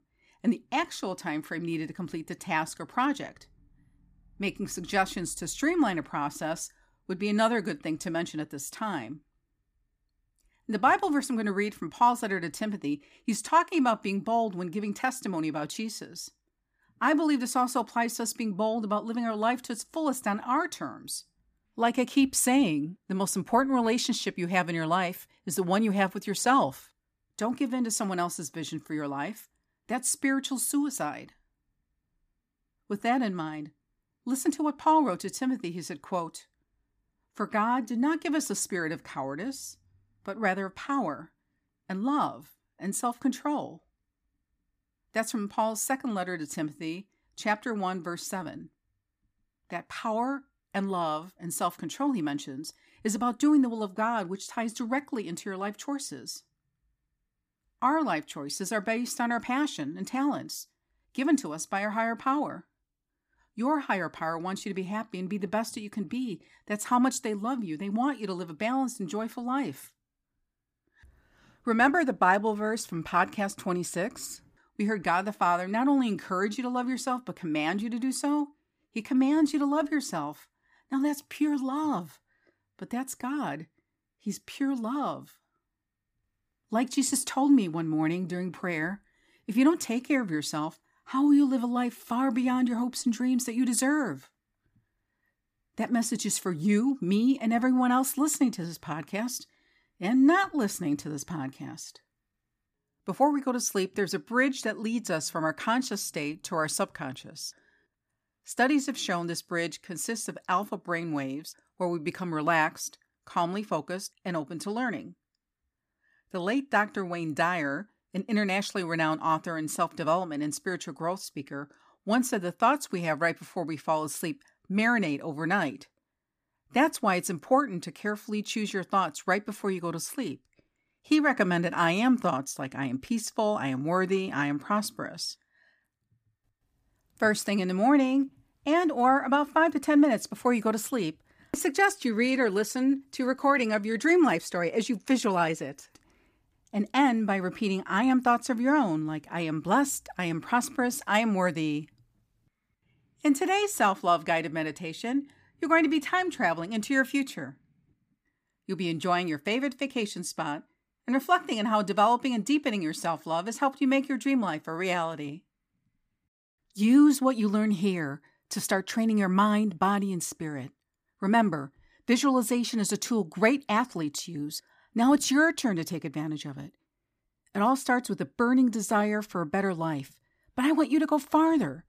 and the actual time frame needed to complete the task or project. Making suggestions to streamline a process would be another good thing to mention at this time. In the Bible verse, I'm going to read from Paul's letter to Timothy, he's talking about being bold when giving testimony about Jesus. I believe this also applies to us being bold about living our life to its fullest on our terms. Like I keep saying, the most important relationship you have in your life is the one you have with yourself. Don't give in to someone else's vision for your life. That's spiritual suicide. With that in mind, listen to what Paul wrote to Timothy. He said, quote, For God did not give us a spirit of cowardice but rather power and love and self-control that's from paul's second letter to timothy chapter 1 verse 7 that power and love and self-control he mentions is about doing the will of god which ties directly into your life choices our life choices are based on our passion and talents given to us by our higher power your higher power wants you to be happy and be the best that you can be that's how much they love you they want you to live a balanced and joyful life Remember the Bible verse from podcast 26? We heard God the Father not only encourage you to love yourself, but command you to do so. He commands you to love yourself. Now that's pure love, but that's God. He's pure love. Like Jesus told me one morning during prayer if you don't take care of yourself, how will you live a life far beyond your hopes and dreams that you deserve? That message is for you, me, and everyone else listening to this podcast. And not listening to this podcast. Before we go to sleep, there's a bridge that leads us from our conscious state to our subconscious. Studies have shown this bridge consists of alpha brain waves where we become relaxed, calmly focused, and open to learning. The late Dr. Wayne Dyer, an internationally renowned author and self development and spiritual growth speaker, once said the thoughts we have right before we fall asleep marinate overnight. That's why it's important to carefully choose your thoughts right before you go to sleep. He recommended I am thoughts like I am peaceful, I am worthy, I am prosperous. First thing in the morning, and or about five to ten minutes before you go to sleep, I suggest you read or listen to recording of your dream life story as you visualize it. And end by repeating I am thoughts of your own, like I am blessed, I am prosperous, I am worthy. In today's self-love guided meditation, you're going to be time traveling into your future. You'll be enjoying your favorite vacation spot and reflecting on how developing and deepening your self love has helped you make your dream life a reality. Use what you learn here to start training your mind, body, and spirit. Remember, visualization is a tool great athletes use. Now it's your turn to take advantage of it. It all starts with a burning desire for a better life, but I want you to go farther.